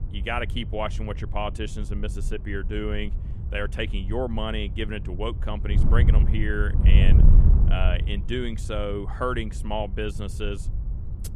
You got to keep watching what your politicians in Mississippi are doing. They are taking your money and giving it to woke companies, bringing them here, and uh, in doing so, hurting small businesses.